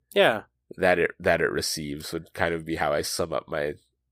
yeah. that it that it receives would kind of be how I sum up my